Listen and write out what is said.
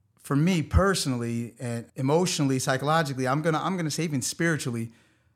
for me personally and emotionally, psychologically, I'm gonna, I'm gonna say even spiritually.